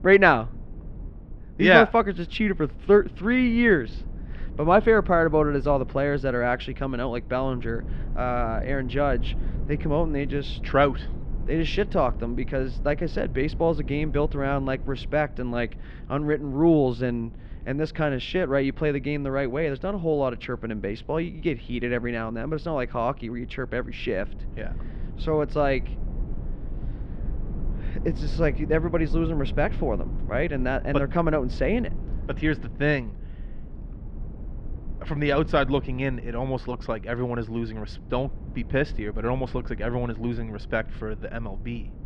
right now. These yeah. motherfuckers just cheated for thir- three years, but my favorite part about it is all the players that are actually coming out like Bellinger, uh, Aaron Judge. They come out and they just Trout. They just shit talk them because, like I said, baseball is a game built around like respect and like unwritten rules and and this kind of shit. Right? You play the game the right way. There's not a whole lot of chirping in baseball. You get heated every now and then, but it's not like hockey where you chirp every shift. Yeah. So it's like it's just like everybody's losing respect for them right and that and but, they're coming out and saying it but here's the thing from the outside looking in it almost looks like everyone is losing respect don't be pissed here but it almost looks like everyone is losing respect for the mlb